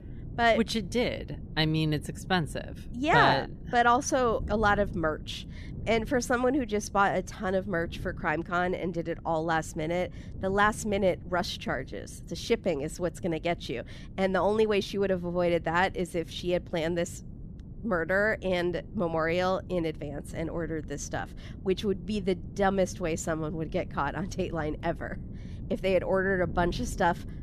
But, which it did. I mean, it's expensive. Yeah, but... but also a lot of merch. And for someone who just bought a ton of merch for CrimeCon and did it all last minute, the last minute rush charges, the shipping is what's going to get you. And the only way she would have avoided that is if she had planned this murder and memorial in advance and ordered this stuff, which would be the dumbest way someone would get caught on Dateline ever, if they had ordered a bunch of stuff